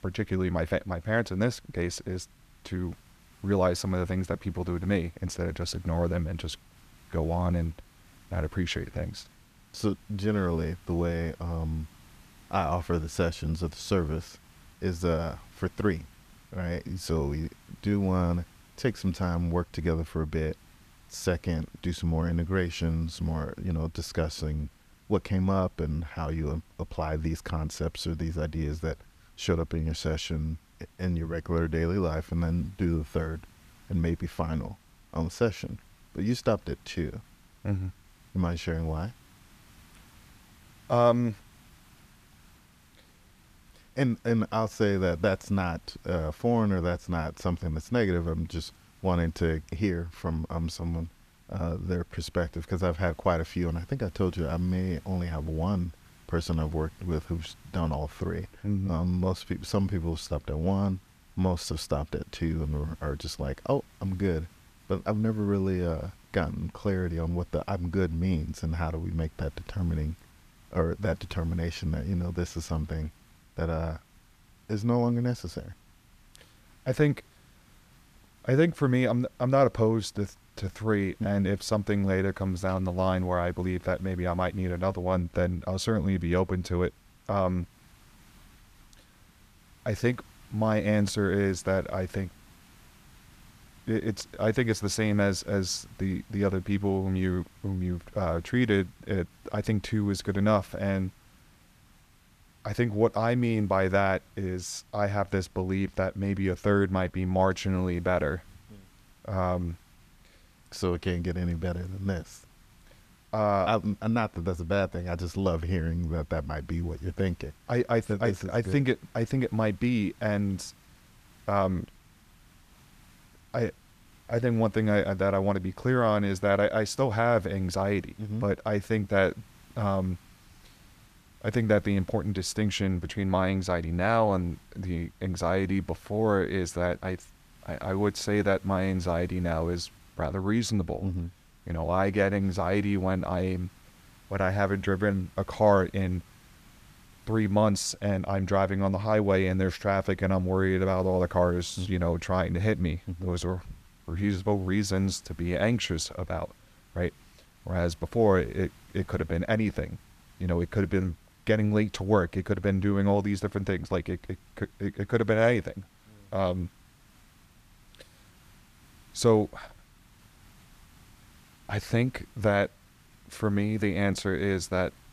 particularly my fa- my parents. In this case, is to realize some of the things that people do to me instead of just ignore them and just go on and not appreciate things. So generally, the way um, I offer the sessions of the service is uh, for three. Right, so we do one, take some time, work together for a bit. Second, do some more integrations, more you know, discussing what came up and how you apply these concepts or these ideas that showed up in your session in your regular daily life, and then do the third and maybe final on the session. But you stopped at two. You mm-hmm. mind sharing why? Um, and and I'll say that that's not uh foreign or that's not something that's negative. I'm just. Wanting to hear from um, someone uh, their perspective because I've had quite a few, and I think I told you I may only have one person I've worked with who's done all three. Mm-hmm. Um, most people, some people, have stopped at one. Most have stopped at two, and are, are just like, "Oh, I'm good." But I've never really uh, gotten clarity on what the "I'm good" means, and how do we make that determining or that determination that you know this is something that uh, is no longer necessary? I think. I think for me, I'm I'm not opposed to th- to three, mm-hmm. and if something later comes down the line where I believe that maybe I might need another one, then I'll certainly be open to it. Um, I think my answer is that I think it, it's I think it's the same as, as the, the other people whom you whom you've uh, treated. It, I think two is good enough and. I think what I mean by that is I have this belief that maybe a third might be marginally better. Mm-hmm. Um, so it can't get any better than this. Uh, I'm not that that's a bad thing. I just love hearing that that might be what you're thinking. I, think, I, th- I, th- I think it, I think it might be. And, um, I, I think one thing I, that I want to be clear on is that I, I still have anxiety, mm-hmm. but I think that, um, I think that the important distinction between my anxiety now and the anxiety before is that I, th- I, I would say that my anxiety now is rather reasonable. Mm-hmm. You know, I get anxiety when I'm when I haven't driven a car in three months and I'm driving on the highway and there's traffic and I'm worried about all the cars mm-hmm. you know trying to hit me. Mm-hmm. Those are reasonable reasons to be anxious about, right? Whereas before it it could have been anything. You know, it could have been Getting late to work, it could have been doing all these different things. Like it, it, it, it could have been anything. Um, so, I think that for me, the answer is that